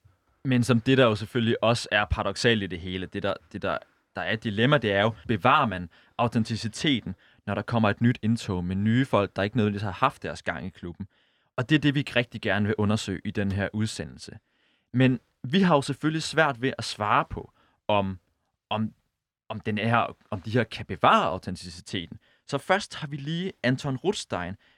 Men som det der jo selvfølgelig også er paradoxalt i det hele, det der det der, der er et dilemma, det er jo, bevarer man autenticiteten, når der kommer et nyt indtog med nye folk, der ikke nødvendigvis har haft deres gang i klubben? Og det er det, vi rigtig gerne vil undersøge i den her udsendelse. Men vi har jo selvfølgelig svært ved at svare på, om om om, den her, om de her kan bevare autenticiteten. Så først har vi lige Anton Rudstein